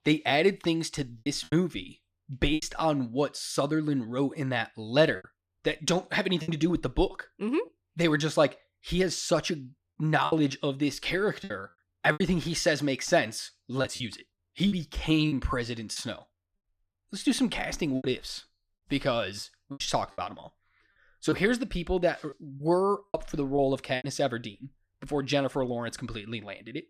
they added things to this movie based on what sutherland wrote in that letter that don't have anything to do with the book mm-hmm. they were just like he has such a knowledge of this character, everything he says makes sense. Let's use it. He became President Snow. Let's do some casting what ifs because we just talked about them all. So here's the people that were up for the role of Katniss Everdeen before Jennifer Lawrence completely landed it.